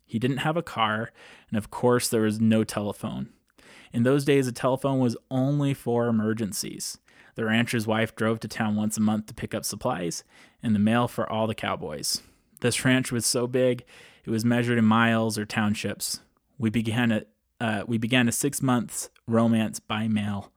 he didn't have a car and of course there was no telephone in those days a telephone was only for emergencies the rancher's wife drove to town once a month to pick up supplies and the mail for all the cowboys this ranch was so big it was measured in miles or townships we began, a, uh, we began a six months romance by mail